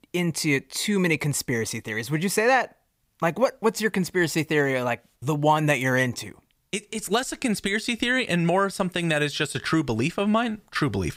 into too many conspiracy theories would you say that like what? what's your conspiracy theory or like the one that you're into it, it's less a conspiracy theory and more something that is just a true belief of mine true belief